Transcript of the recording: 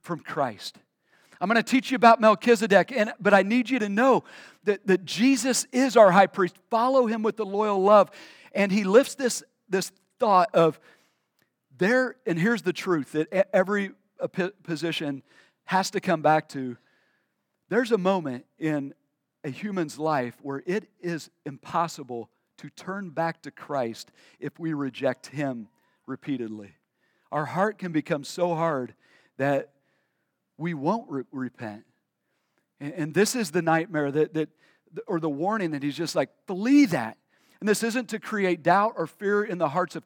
from Christ. I'm going to teach you about Melchizedek, but I need you to know that Jesus is our high priest. Follow him with the loyal love. And he lifts this, this thought of there, and here's the truth that every position has to come back to there's a moment in a human's life where it is impossible to turn back to christ if we reject him repeatedly our heart can become so hard that we won't re- repent and, and this is the nightmare that, that or the warning that he's just like flee that and this isn't to create doubt or fear in the hearts of